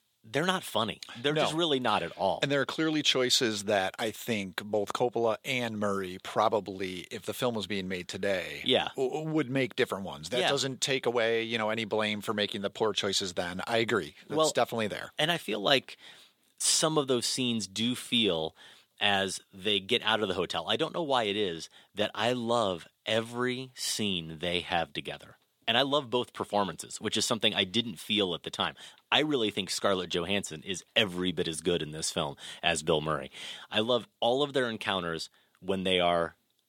They're not funny. They're no. just really not at all. And there are clearly choices that I think both Coppola and Murray probably, if the film was being made today, yeah, w- would make different ones. That yeah. doesn't take away you know any blame for making the poor choices. Then I agree. It's well, definitely there. And I feel like some of those scenes do feel. As they get out of the hotel, I don't know why it is that I love every scene they have together. And I love both performances, which is something I didn't feel at the time. I really think Scarlett Johansson is every bit as good in this film as Bill Murray. I love all of their encounters when they are